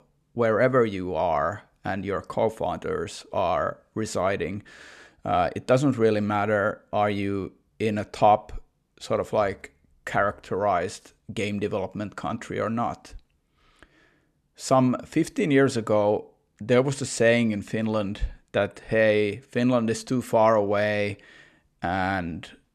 wherever you are and your co founders are residing. Uh, it doesn't really matter, are you in a top sort of like characterized game development country or not some 15 years ago there was a saying in finland that hey finland is too far away and